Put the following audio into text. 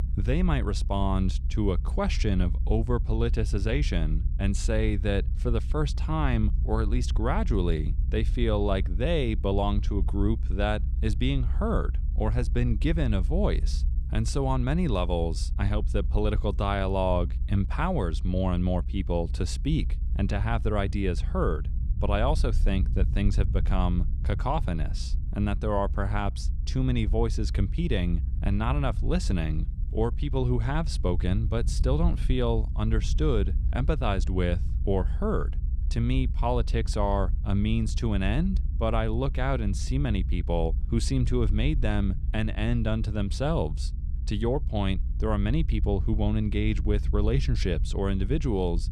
they might respond to a question of over politicization and say that for the first time, or at least gradually, they feel like they belong to a group that is being heard or has been given a voice. And so, on many levels, I hope that political dialogue empowers more and more people to speak and to have their ideas heard. But I also think that things have become cacophonous, and that there are perhaps too many voices competing and not enough listening, or people who have spoken but still don't feel understood, empathized with, or heard. To me, politics are a means to an end, but I look out and see many people who seem to have made them an end unto themselves. To your point, there are many people who won't engage with relationships or individuals